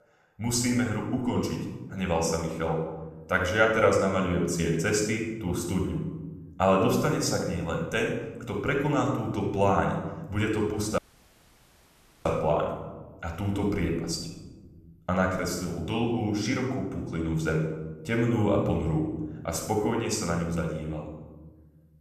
Musíme hru ukončiť, hneval sa Michal. Takže ja teraz namaľujem cieľ cesty, tú studňu. Ale dostane sa k nej len ten, kto prekoná túto pláň. Bude to pustá pláň. A túto priepasť. A nakreslil dlhú, širokú puklinu v zemi temnú a ponurú a spokojne sa na ňu zadíval.